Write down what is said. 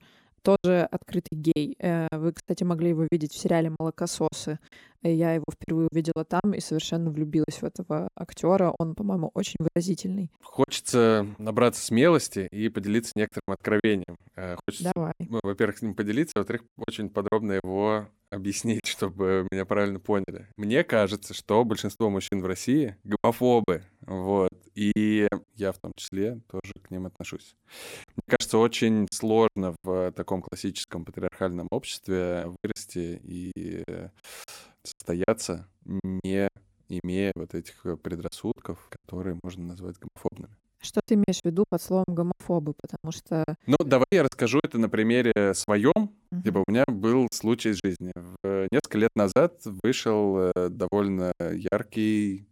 Тоже открытый гей. Вы, кстати, могли его видеть в сериале Молокососы. Я его впервые увидела там и совершенно влюбилась в этого актера. Он, по-моему, очень выразительный. Хочется набраться смелости и поделиться некоторым откровением. Хочется, Давай. Ну, во-первых, с ним поделиться, а во-вторых, очень подробно его объяснить, чтобы меня правильно поняли. Мне кажется, что большинство мужчин в России гомофобы. Вот, и я в том числе тоже к ним отношусь. Мне кажется, очень сложно в таком классическом патриархальном обществе вырасти и состояться, не имея вот этих предрассудков, которые можно назвать гомофобными. Что ты имеешь в виду под словом гомофобы? Потому что. Ну, давай я расскажу это на примере своем. Uh-huh. Типа у меня был случай жизни: в несколько лет назад вышел довольно яркий